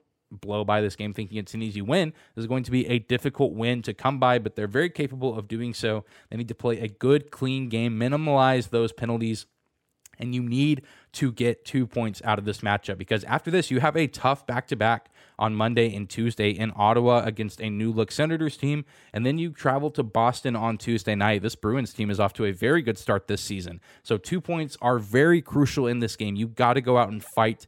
blow by this game thinking it's an easy win. This is going to be a difficult win to come by but they're very capable of doing so. They need to play a good clean game, minimize those penalties and you need to get two points out of this matchup. Because after this, you have a tough back to back on Monday and Tuesday in Ottawa against a new look Senators team. And then you travel to Boston on Tuesday night. This Bruins team is off to a very good start this season. So two points are very crucial in this game. You gotta go out and fight